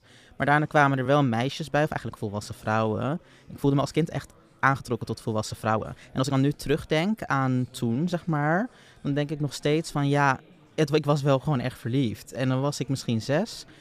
Maar daarna kwamen er wel meisjes bij, of eigenlijk volwassen vrouwen. Ik voelde me als kind echt aangetrokken tot volwassen vrouwen. En als ik dan nu terugdenk aan toen, zeg maar... dan denk ik nog steeds van, ja, het, ik was wel gewoon echt verliefd. En dan was ik misschien zes.